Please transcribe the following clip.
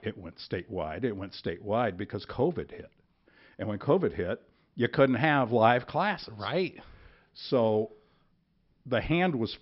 it went statewide. It went statewide because COVID hit. And when COVID hit, you couldn't have live classes, right? So the hand was